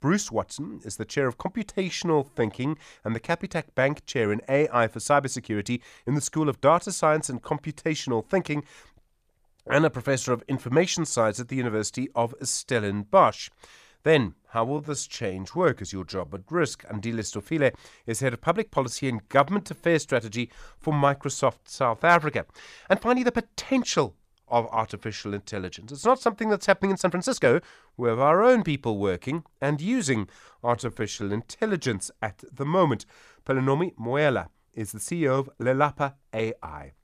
bruce watson is the chair of computational thinking and the capitec bank chair in ai for cybersecurity in the school of data science and computational thinking and a professor of information science at the university of stellenbosch then how will this change work? Is your job at risk? And De Listofile is head of public policy and government affairs strategy for Microsoft South Africa. And finally, the potential of artificial intelligence. It's not something that's happening in San Francisco. We have our own people working and using artificial intelligence at the moment. Palinomi Moela is the CEO of Lelapa AI.